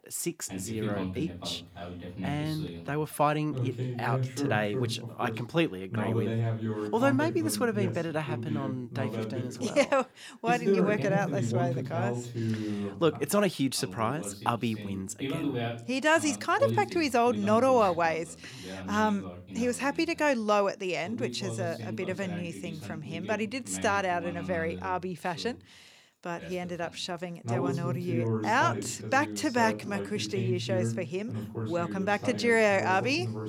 six zero each. And they were fighting it out today, which I completely agree with. Although maybe this would have been better to happen on day fifteen as well. Yeah, why didn't you work it out this way, the guys? Look, it's not a huge surprise. Arby wins again. He does. He's kind of back to his old Noroa ways. um, he was happy to go low at the end, which is a, a bit of a new thing from him. But he did start out in a very Arby fashion. But he ended up shoving Dewanoru out back-to-back back Yu shows for him. Welcome back to Jirio, Arby.